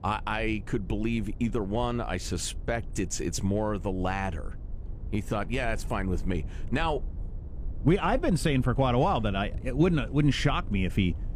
I-, I could believe either one. I suspect it's it's more the latter. He thought, yeah, it's fine with me. Now, we I've been saying for quite a while that I it wouldn't it wouldn't shock me if he.